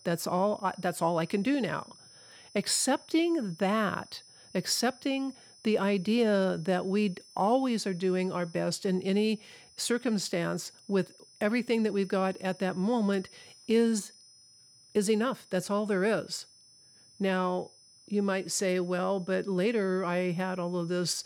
That's all. I, that's all I can do now. Accepting that, accepting the idea that we always are doing our best in any circumstance with. Everything that we've got at that moment is, is enough. That's all there is. Now you might say, well, but later I had all of this